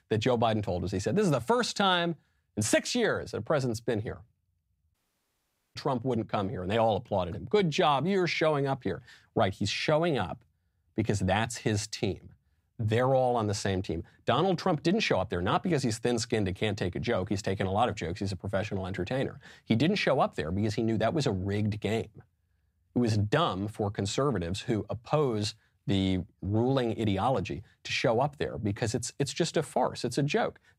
that Joe Biden told was he said, This is the first time in six years that a president's been here trump wouldn't come here and they all applauded him good job you're showing up here right he's showing up because that's his team they're all on the same team donald trump didn't show up there not because he's thin-skinned and can't take a joke he's taken a lot of jokes he's a professional entertainer he didn't show up there because he knew that was a rigged game it was dumb for conservatives who oppose the ruling ideology to show up there because it's, it's just a farce. It's a joke.